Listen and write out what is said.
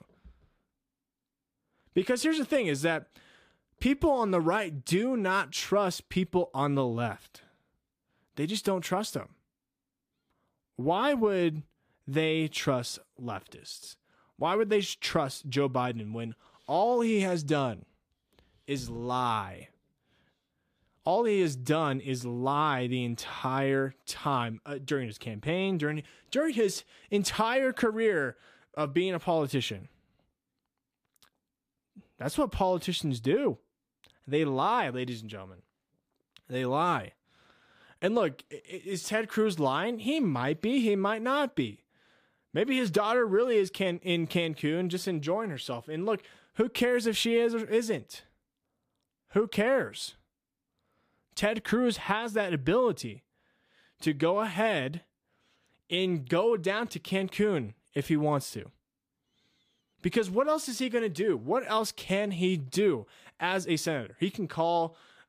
because here's the thing is that people on the right do not trust people on the left they just don't trust them why would they trust leftists why would they trust joe biden when all he has done is lie all he has done is lie the entire time uh, during his campaign, during during his entire career of being a politician. That's what politicians do; they lie, ladies and gentlemen. They lie, and look—is Ted Cruz lying? He might be. He might not be. Maybe his daughter really is can in Cancun, just enjoying herself. And look, who cares if she is or isn't? Who cares? Ted Cruz has that ability to go ahead and go down to Cancun if he wants to. Because what else is he going to do? What else can he do as a senator? He can call